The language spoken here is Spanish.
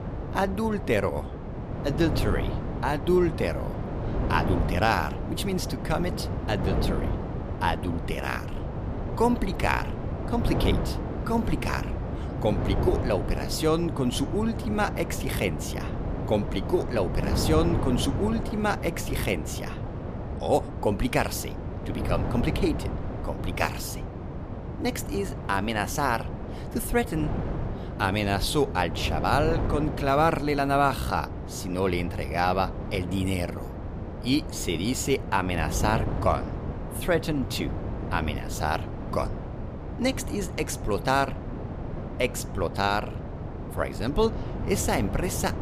Adultero. Adultery, adultero, adulterar, which means to commit adultery, adulterar. Complicar, complicate, complicar, complicó la operación con su última exigencia, complicó la operación con su última exigencia, o complicarse, to become complicated, complicarse. Next is amenazar, to threaten, Amenazó al chaval con clavarle la navaja si no le entregaba el dinero. Y se dice amenazar con. Threaten to. Amenazar con. Next is explotar. Explotar. For example, esa empresa